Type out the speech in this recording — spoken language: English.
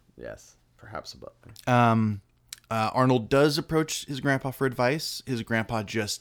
Yes. Perhaps about um, uh, Arnold does approach his grandpa for advice. His grandpa just